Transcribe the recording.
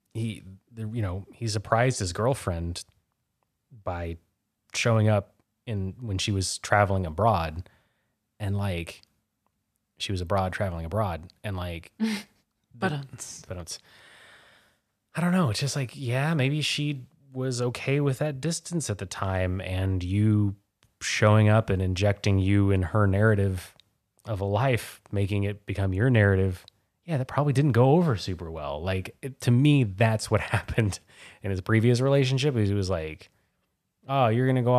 he, you know, he surprised his girlfriend by showing up in when she was traveling abroad and like she was abroad traveling abroad and like, but, but but it's, I don't know, it's just like yeah, maybe she was okay with that distance at the time and you showing up and injecting you in her narrative of a life making it become your narrative. Yeah, that probably didn't go over super well. Like it, to me that's what happened in his previous relationship, he was like, "Oh, you're going to go